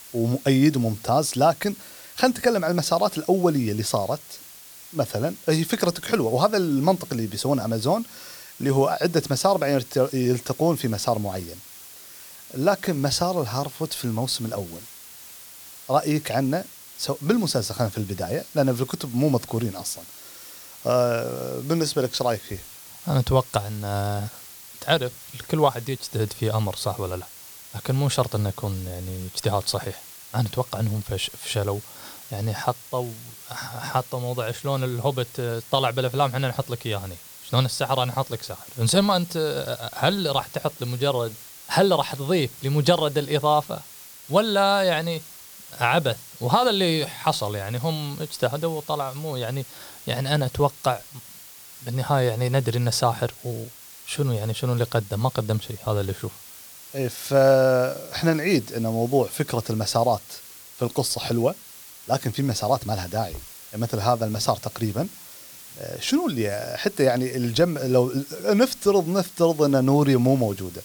ومؤيد وممتاز لكن خلينا نتكلم عن المسارات الأولية اللي صارت مثلا هي فكرتك حلوة وهذا المنطق اللي بيسوون أمازون اللي هو عدة مسار بعدين يلتقون في مسار معين لكن مسار الهارفوت في الموسم الأول رايك عنه بالمسلسل خلينا في البدايه لان في الكتب مو مذكورين اصلا. أه بالنسبه لك ايش رايك فيه؟ انا اتوقع ان تعرف كل واحد يجتهد في امر صح ولا لا؟ لكن مو شرط انه يكون يعني اجتهاد صحيح. انا اتوقع انهم فشلوا في يعني حطوا حطوا موضوع شلون الهوبت طلع بالافلام احنا نحط لك اياه هني، شلون السحر انا احط لك سحر، انزين ما انت هل راح تحط لمجرد هل راح تضيف لمجرد الاضافه؟ ولا يعني عبث وهذا اللي حصل يعني هم اجتهدوا وطلع مو يعني يعني انا اتوقع بالنهايه يعني ندري انه ساحر وشنو يعني شنو اللي قدم ما قدم شيء هذا اللي اشوف فاحنا نعيد ان موضوع فكره المسارات في القصه حلوه لكن في مسارات ما لها داعي مثل هذا المسار تقريبا شنو اللي حتى يعني الجم لو نفترض نفترض ان نوري مو موجوده